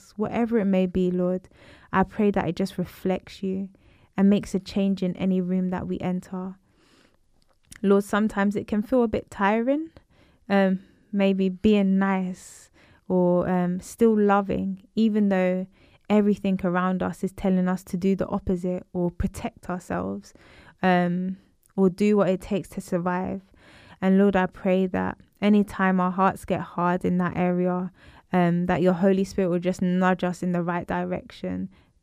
whatever it may be, Lord, I pray that it just reflects you and makes a change in any room that we enter. Lord, sometimes it can feel a bit tiring, um, maybe being nice or um, still loving, even though. Everything around us is telling us to do the opposite, or protect ourselves, um, or do what it takes to survive. And Lord, I pray that any time our hearts get hard in that area, um, that Your Holy Spirit will just nudge us in the right direction